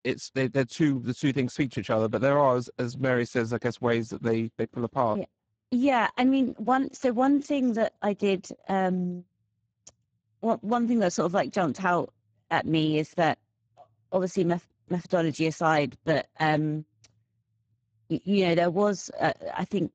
it, it's they, they're two the two things speak to each other but there are as mary says i guess ways that they they pull apart yeah, yeah i mean one so one thing that i did um one, one thing that sort of like jumped out at me is that obviously me methodology aside but um you know there was uh, I think